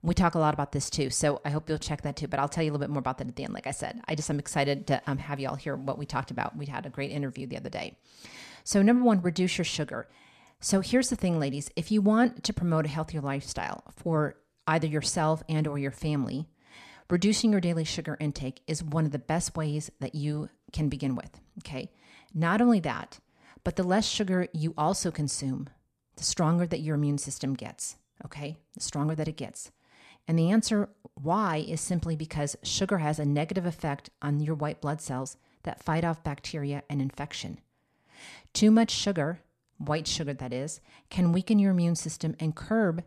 we talk a lot about this too. So I hope you'll check that too. But I'll tell you a little bit more about that at the end. Like I said, I just am excited to um, have you all hear what we talked about. We had a great interview the other day. So, number one, reduce your sugar. So here's the thing ladies, if you want to promote a healthier lifestyle for either yourself and or your family, reducing your daily sugar intake is one of the best ways that you can begin with, okay? Not only that, but the less sugar you also consume, the stronger that your immune system gets, okay? The stronger that it gets. And the answer why is simply because sugar has a negative effect on your white blood cells that fight off bacteria and infection. Too much sugar white sugar that is can weaken your immune system and curb